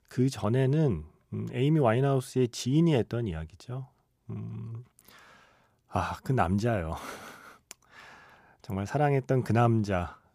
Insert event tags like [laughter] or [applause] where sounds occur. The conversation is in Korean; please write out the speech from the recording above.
그 전에는 음, 에이미 와인하우스의 지인이 했던 이야기죠. 음, 아, 그 남자요. [laughs] 정말 사랑했던 그 남자